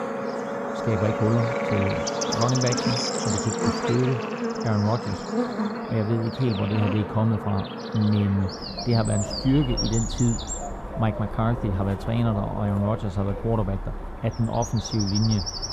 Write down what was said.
skaber ikke huller til running backsene, og de kan ikke beskytte Aaron Rodgers. Og jeg ved ikke helt, hvor det her det er kommet fra, men det har været en styrke i den tid. Mike McCarthy har været træner der, og Aaron Rodgers har været quarterback der, at den offensive linje